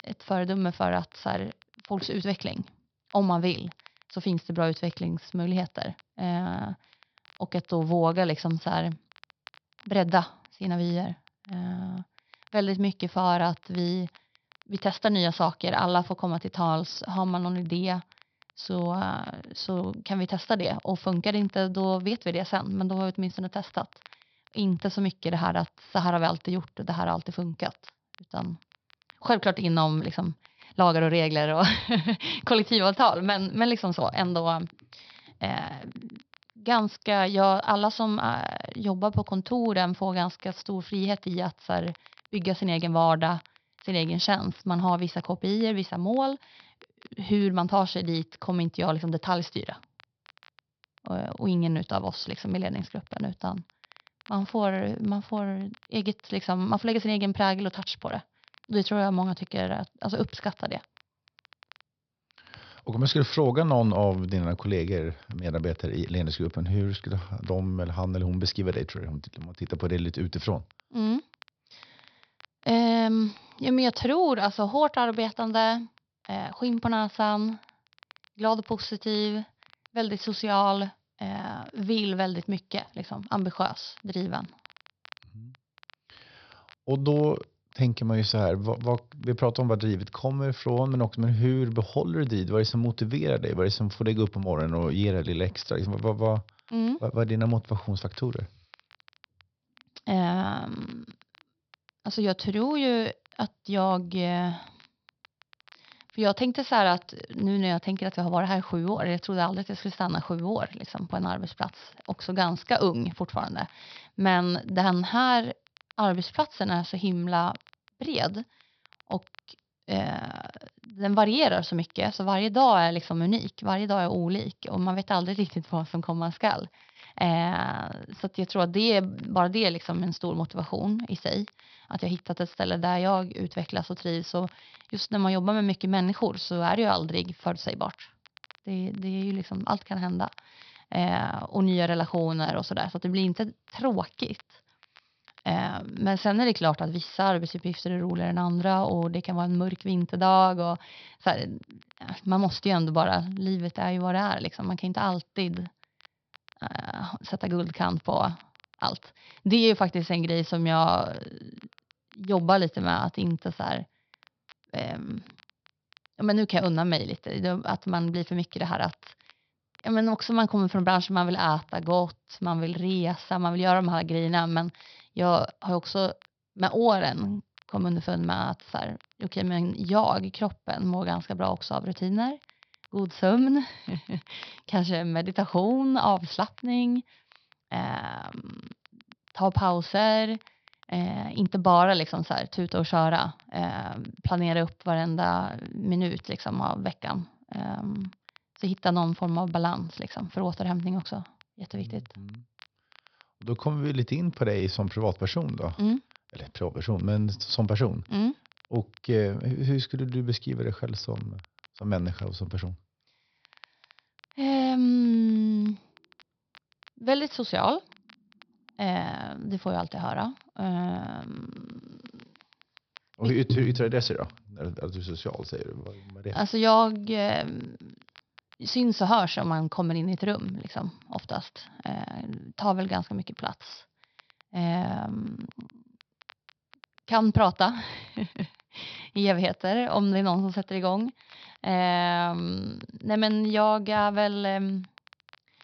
ett föredöme för att så här folks utveckling. Om man vill så finns det bra utvecklingsmöjligheter. Eh, och att då våga liksom så här bredda sina vyer. Eh, väldigt mycket för att vi, vi testar nya saker. Alla får komma till tals. Har man någon idé så, så kan vi testa det. och Funkar det inte, då vet vi det sen. men då har vi åtminstone testat Inte så mycket det här att så här har vi alltid gjort, det här har alltid funkat. Utan, självklart inom liksom, lagar och regler och kollektivavtal, men, men liksom så ändå... Eh, ganska, ja, alla som eh, jobbar på kontoren får ganska stor frihet i att här, bygga sin egen vardag, sin egen tjänst. Man har vissa kpi vissa mål. Hur man tar sig dit kommer inte jag att liksom detaljstyra. Och ingen av oss liksom i ledningsgruppen. Utan man, får, man, får eget liksom, man får lägga sin egen prägel och touch på det. Det tror jag många alltså uppskattar. Om jag skulle fråga någon av dina kollegor medarbetare i ledningsgruppen hur skulle de han eller hon beskriva dig? Om man tittar på det lite utifrån. Mm. Ehm, ja, men jag tror alltså, hårt arbetande. Skinn på näsan, glad och positiv, väldigt social. Eh, vill väldigt mycket, liksom, ambitiös, driven. Mm. Och då tänker man ju så här, vad, vad, Vi pratar om vad drivet kommer ifrån, men, också, men hur behåller du det? Vad är det som motiverar dig? Vad är det som får dig dig på morgonen och ger det lite extra? Vad, vad, vad, mm. vad, vad är det dina motivationsfaktorer? Eh, alltså jag tror ju att jag... Eh, jag tänkte så här att nu när jag tänker att jag har varit här sju år, jag trodde aldrig att jag skulle stanna sju år liksom, på en arbetsplats också ganska ung fortfarande men den här arbetsplatsen är så himla bred och eh, den varierar så mycket så varje dag är liksom unik, varje dag är olik och man vet aldrig riktigt vad som kommer skall. Eh, så att jag tror att det är, bara det är liksom en stor motivation i sig, att jag har hittat ett ställe där jag utvecklas och trivs och Just när man jobbar med mycket människor så är det ju aldrig förutsägbart. Det, det liksom, allt kan hända. Eh, och nya relationer och så där, så att det blir inte tråkigt. Eh, men sen är det klart- att vissa arbetsuppgifter är roligare än andra. och Det kan vara en mörk vinterdag. Och så här, man måste ju ändå bara... Livet är ju vad det är. Liksom, man kan inte alltid eh, sätta guldkant på allt. Det är ju faktiskt en grej som jag jobbar lite med. att inte så här, Um, ja, men nu kan jag unna mig lite, att man blir för mycket i det här att ja, men också man kommer från branschen, man vill äta gott, man vill resa, man vill göra de här grejerna. Men jag har också med åren kommit underfund med att så här, okay, men jag, kroppen, mår ganska bra också av rutiner. God sömn, kanske meditation, avslappning, um, ta pauser. Eh, inte bara liksom så här, tuta och köra. Eh, planera upp varenda minut liksom av veckan. Eh, så hitta någon form av balans liksom för återhämtning också. Jätteviktigt. Mm. Och då kommer vi lite in på dig som privatperson. Då. Mm. Eller privatperson, men som person. Mm. Och, eh, hur skulle du beskriva dig själv som, som människa och som person? Eh, väldigt social. Eh, det får jag alltid höra. Hur um, yttrar det sig då, alltså, social, säger du är det? Alltså jag eh, syns och hörs om man kommer in i ett rum, liksom, oftast. Eh, tar väl ganska mycket plats. Eh, kan prata i evigheter om det är någon som sätter igång. Eh, nej men jag är väl eh,